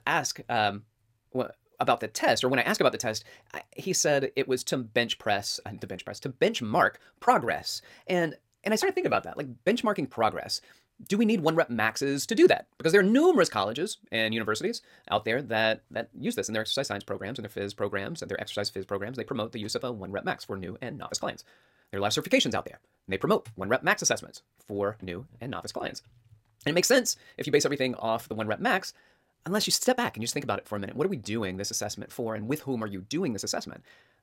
asked um, what, about the test, or when I asked about the test, he said it was to bench press, to bench press, to benchmark progress. And, and I started thinking about that, like benchmarking progress. Do we need one rep maxes to do that? Because there are numerous colleges and universities out there that that use this in their exercise science programs and their phys programs and their exercise phys programs. They promote the use of a one rep max for new and novice clients. There are a lot of certifications out there. They promote one rep max assessments for new and novice clients. And it makes sense if you base everything off the one rep max, unless you step back and you just think about it for a minute. What are we doing this assessment for, and with whom are you doing this assessment?